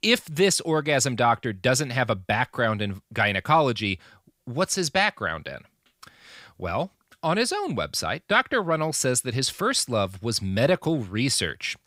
if this orgasm doctor doesn't have a background in gynecology, what's his background in? Well, on his own website dr runnels says that his first love was medical research